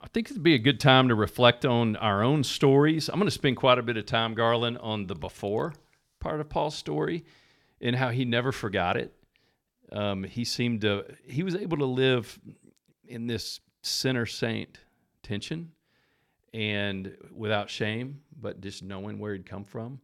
I think it'd be a good time to reflect on our own stories. I'm going to spend quite a bit of time, Garland, on the before part of Paul's story and how he never forgot it. Um, he seemed to, he was able to live in this center saint tension and without shame, but just knowing where he'd come from